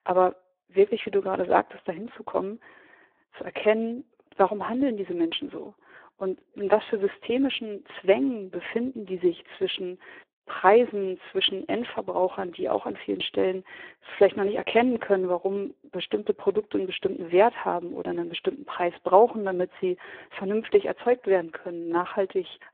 aber wirklich, wie du gerade sagtest, dahin zu kommen, zu erkennen, Warum handeln diese Menschen so? Und in was für systemischen Zwängen befinden die sich zwischen Preisen, zwischen Endverbrauchern, die auch an vielen Stellen vielleicht noch nicht erkennen können, warum bestimmte Produkte einen bestimmten Wert haben oder einen bestimmten Preis brauchen, damit sie vernünftig erzeugt werden können, nachhaltig